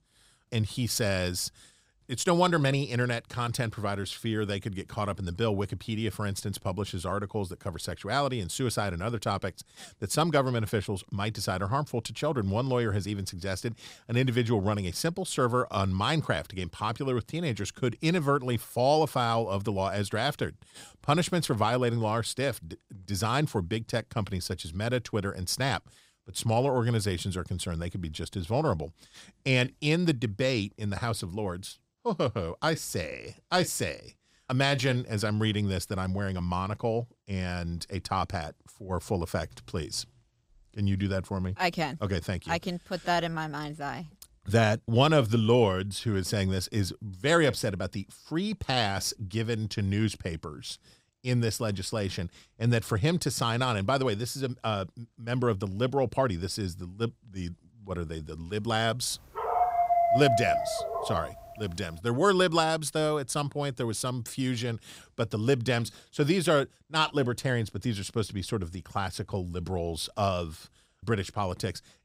and he says. It's no wonder many internet content providers fear they could get caught up in the bill. Wikipedia, for instance, publishes articles that cover sexuality and suicide and other topics that some government officials might decide are harmful to children. One lawyer has even suggested an individual running a simple server on Minecraft, a game popular with teenagers, could inadvertently fall afoul of the law as drafted. Punishments for violating the law are stiff, D- designed for big tech companies such as Meta, Twitter, and Snap, but smaller organizations are concerned they could be just as vulnerable. And in the debate in the House of Lords, ho! Oh, I say, I say. Imagine as I'm reading this that I'm wearing a monocle and a top hat for full effect, please. Can you do that for me? I can. Okay, thank you. I can put that in my mind's eye. That one of the lords who is saying this is very upset about the free pass given to newspapers in this legislation and that for him to sign on and by the way this is a, a member of the Liberal Party. This is the Lib, the what are they? The Lib Labs, Lib Dems. Sorry. Lib Dems. There were Lib Labs, though, at some point. There was some fusion, but the Lib Dems. So these are not libertarians, but these are supposed to be sort of the classical liberals of British politics.